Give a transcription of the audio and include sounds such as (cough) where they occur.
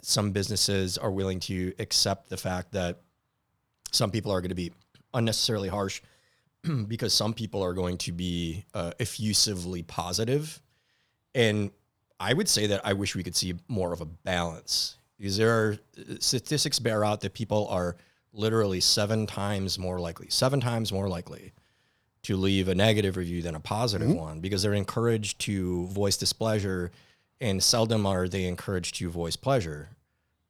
some businesses are willing to accept the fact that some people are going to be unnecessarily harsh (clears throat) because some people are going to be uh, effusively positive. And I would say that I wish we could see more of a balance because there are uh, statistics bear out that people are literally seven times more likely, seven times more likely to leave a negative review than a positive mm-hmm. one because they're encouraged to voice displeasure, and seldom are they encouraged to voice pleasure,